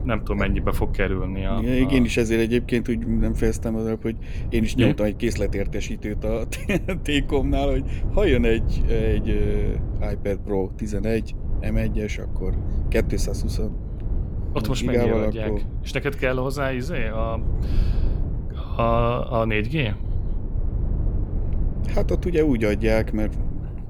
nem tudom mennyibe fog kerülni. A, Igen a... Én is ezért egyébként úgy nem fejeztem az hogy én is nyomtam egy készletértesítőt a t hogy ha jön egy, egy iPad Pro 11 M1-es, akkor 220 ott most megjelentják. És neked kell hozzá izé, a, a, a 4G? Hát ott ugye úgy adják, mert...